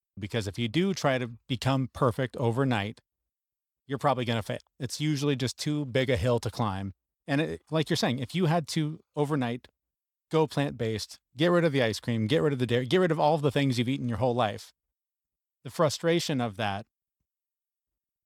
Because if you do try to become perfect overnight, you're probably going to fail. It's usually just too big a hill to climb. And it, like you're saying, if you had to overnight go plant-based, get rid of the ice cream, get rid of the dairy, get rid of all of the things you've eaten your whole life, the frustration of that